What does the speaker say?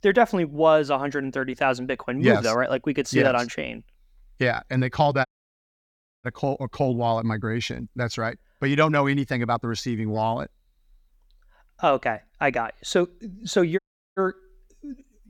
there definitely was 130,000 Bitcoin move yes. though, right? Like we could see yes. that on chain. Yeah, and they called that a cold, a cold wallet migration. That's right. But you don't know anything about the receiving wallet. Okay, I got you. So, so your